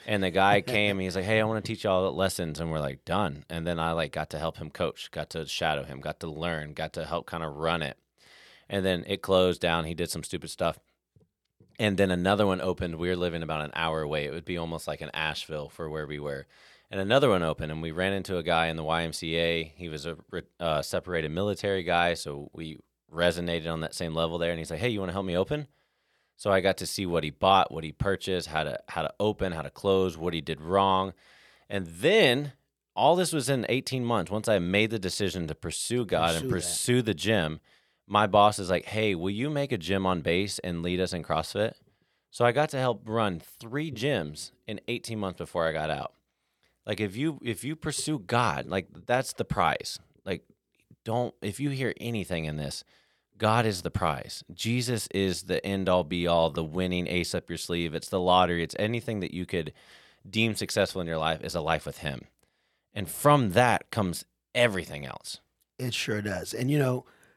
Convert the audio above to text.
and the guy came he's like hey i want to teach you all the lessons and we're like done and then i like got to help him coach got to shadow him got to learn got to help kind of run it and then it closed down he did some stupid stuff and then another one opened we we're living about an hour away it would be almost like an asheville for where we were and another one opened and we ran into a guy in the ymca he was a uh, separated military guy so we resonated on that same level there and he's like hey you want to help me open so i got to see what he bought, what he purchased, how to, how to open, how to close, what he did wrong. And then all this was in 18 months. Once i made the decision to pursue God pursue and pursue that. the gym, my boss is like, "Hey, will you make a gym on base and lead us in CrossFit?" So i got to help run 3 gyms in 18 months before i got out. Like if you if you pursue God, like that's the prize. Like don't if you hear anything in this, God is the prize. Jesus is the end all be all, the winning ace up your sleeve. It's the lottery. It's anything that you could deem successful in your life is a life with Him. And from that comes everything else. It sure does. And you know,